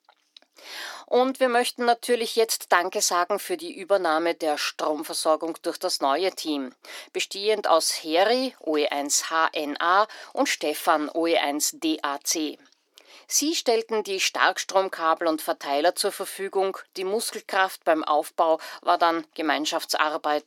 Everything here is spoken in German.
Und wir möchten natürlich jetzt Danke sagen für die Übernahme der Stromversorgung durch das neue Team, bestehend aus Harry OE1HNA und Stefan OE1DAC. Sie stellten die Starkstromkabel und Verteiler zur Verfügung. Die Muskelkraft beim Aufbau war dann Gemeinschaftsarbeit